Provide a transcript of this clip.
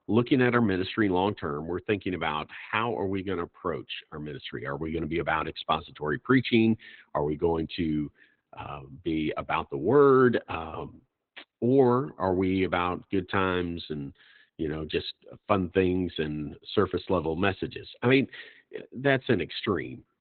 looking at our ministry long term, we're thinking about how are we going to approach our ministry? Are we going to be about expository preaching? Are we going to uh, be about the word? Um, or are we about good times and you know, just fun things and surface level messages. I mean, that's an extreme,